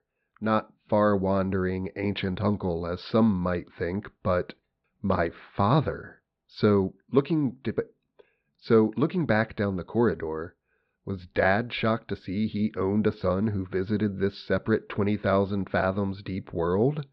not far wandering ancient uncle as some might think but my father so looking dip- so looking back down the corridor was dad shocked to see he owned a son who visited this separate 20000 fathoms deep world